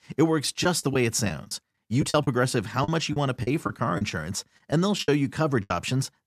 It works just the way it sounds. You tell Progressive how much you want to pay for car insurance, and they'll show you coverage options